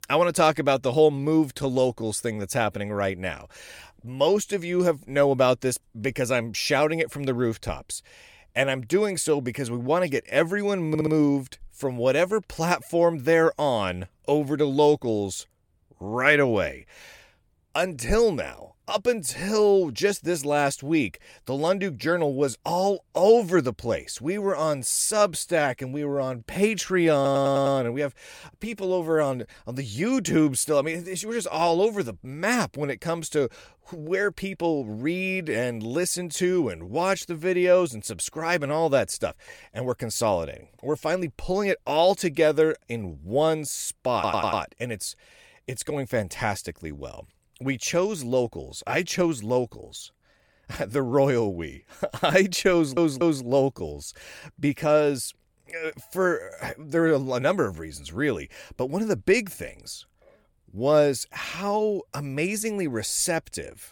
I want to talk about the whole move to locals thing that's happening right now. Most of you have know about this because I'm shouting it from the rooftops, and I'm doing so because we want to get everyone moved from whatever platform they're on over to locals right away. Until now, up until just this last week the lunduke journal was all over the place we were on substack and we were on patreon and we have people over on, on the youtube still i mean we're just all over the map when it comes to where people read and listen to and watch the videos and subscribe and all that stuff and we're consolidating we're finally pulling it all together in one spot and it's it's going fantastically well We chose locals. I chose locals, the royal we. I chose locals because, for there are a number of reasons, really. But one of the big things was how amazingly receptive